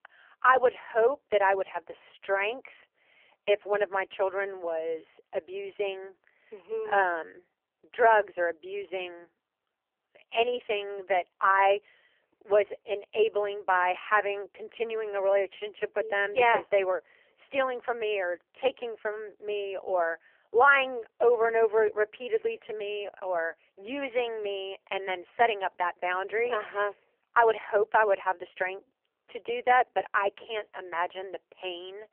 I would hope that I would have the strength if one of my children was abusing mm-hmm. um, drugs or abusing anything that I. Was enabling by having continuing a relationship with them yeah. because they were stealing from me or taking from me or lying over and over repeatedly to me or using me and then setting up that boundary. Uh-huh. I would hope I would have the strength to do that, but I can't imagine the pain